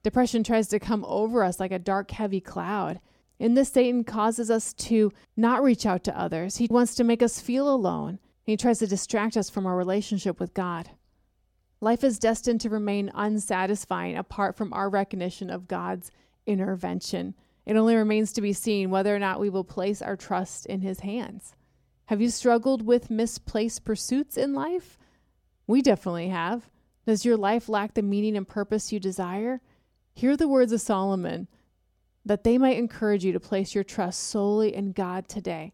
Depression tries to come over us like a dark, heavy cloud. In this, Satan causes us to not reach out to others. He wants to make us feel alone. He tries to distract us from our relationship with God. Life is destined to remain unsatisfying apart from our recognition of God's intervention. It only remains to be seen whether or not we will place our trust in his hands. Have you struggled with misplaced pursuits in life? We definitely have. Does your life lack the meaning and purpose you desire? Hear the words of Solomon that they might encourage you to place your trust solely in God today.